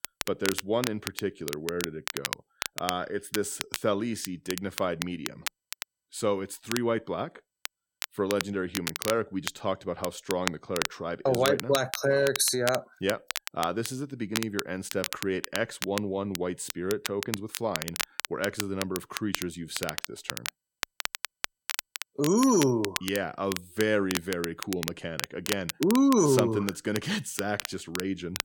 But there's one in particular. Where did it go? Uh, it's this Thalisi, Dignified Medium. So it's three white black for a legendary human cleric. We just talked about how strong the cleric tribe a is. Oh, white right black now. clerics, yeah. Yep. Yeah. Uh, this is at the beginning of your end step. Create X11 white spirit tokens with flying, where X is the number of creatures you've sacked this turn. Ooh. Yeah, a very, very cool mechanic. Again, Ooh. something that's going to get sacked just raging.